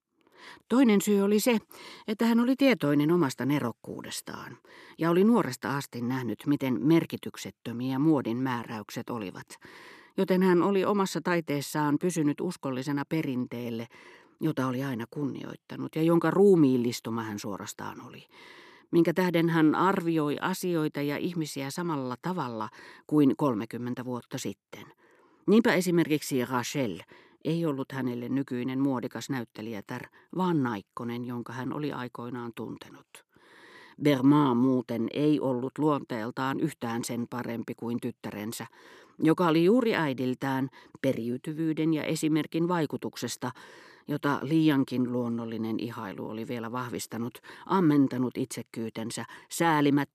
Toinen syy oli se, että hän oli tietoinen omasta nerokkuudestaan ja oli nuoresta asti nähnyt, miten merkityksettömiä muodin määräykset olivat joten hän oli omassa taiteessaan pysynyt uskollisena perinteelle, jota oli aina kunnioittanut ja jonka ruumiillistuma hän suorastaan oli. Minkä tähden hän arvioi asioita ja ihmisiä samalla tavalla kuin 30 vuotta sitten. Niinpä esimerkiksi Rachel ei ollut hänelle nykyinen muodikas näyttelijätär, vaan naikkonen, jonka hän oli aikoinaan tuntenut. Bermaa muuten ei ollut luonteeltaan yhtään sen parempi kuin tyttärensä, joka oli juuri äidiltään periytyvyyden ja esimerkin vaikutuksesta, jota liiankin luonnollinen ihailu oli vielä vahvistanut, ammentanut itsekyytensä,